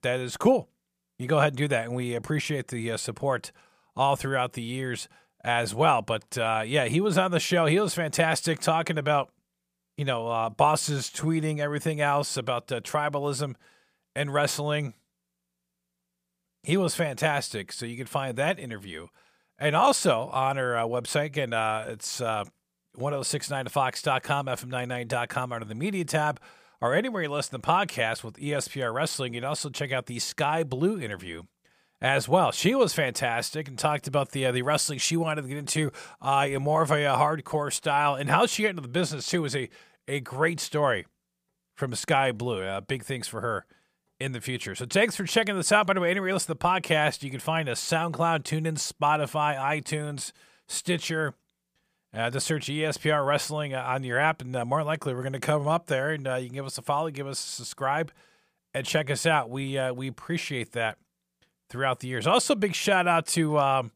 that is cool you go ahead and do that and we appreciate the uh, support all throughout the years as well but uh, yeah he was on the show he was fantastic talking about you know uh, bosses tweeting everything else about uh, tribalism and wrestling he was fantastic so you can find that interview and also on her uh, website, and uh, it's uh, 1069tofox.com, fm99.com, under the Media tab, or anywhere you listen the podcast with ESPR Wrestling. You can also check out the Sky Blue interview as well. She was fantastic and talked about the uh, the wrestling she wanted to get into, uh, more of a hardcore style. And how she got into the business, too, was a, a great story from Sky Blue. Uh, big thanks for her in the future. So thanks for checking this out. By the way, anywhere else, the podcast, you can find us SoundCloud tune in Spotify, iTunes, Stitcher, uh, to search ESPR wrestling on your app. And uh, more likely we're going to come up there and, uh, you can give us a follow, give us a subscribe and check us out. We, uh, we appreciate that throughout the years. Also big shout out to, um,